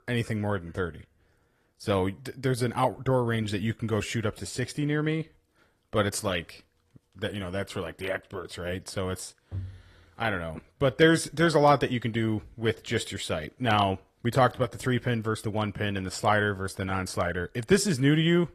anything more than thirty. So th- there's an outdoor range that you can go shoot up to sixty near me, but it's like that you know, that's for like the experts, right? So it's I don't know. But there's there's a lot that you can do with just your site. Now, we talked about the three pin versus the one pin and the slider versus the non slider. If this is new to you,